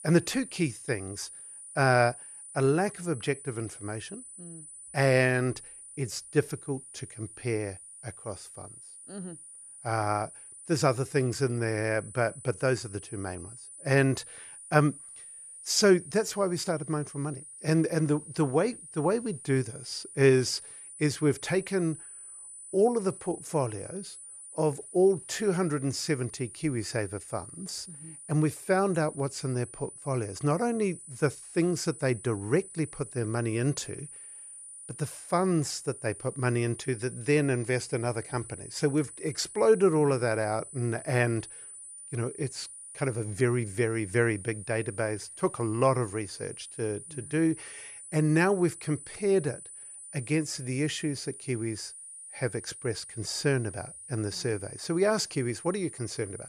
And the two key things. Uh, a lack of objective information, mm. and it's difficult to compare across funds. Mm-hmm. Uh, there's other things in there, but but those are the two main ones. And um, so that's why we started mindful money. And and the the way the way we do this is is we've taken all of the portfolios. Of all two hundred and seventy KiwiSaver funds, mm-hmm. and we found out what's in their portfolios. Not only the things that they directly put their money into, but the funds that they put money into that then invest in other companies. So we've exploded all of that out, and, and you know it's kind of a very, very, very big database. Took a lot of research to mm-hmm. to do, and now we've compared it against the issues that Kiwis have expressed concern about in the survey so we ask kiwis what are you concerned